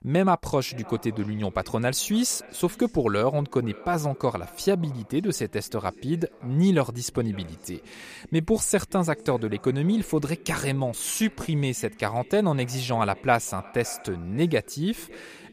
même approche du côté de l'Union patronale suisse, sauf que pour l'heure on ne connaît pas encore la fiabilité de ces tests rapides ni leur disponibilité. Mais pour certains acteurs de l'économie il faudrait carrément supprimer cette quarantaine en exigeant à la place un test négatif,